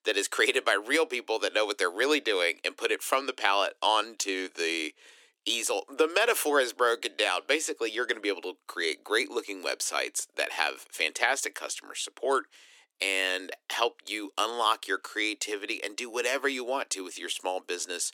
that is created by real people that know what they're really doing and put it from the palette onto the easel. The metaphor is broken down. Basically, you're going to be able to create great looking websites that have fantastic customer support and help you unlock your creativity and do whatever you want to with your small business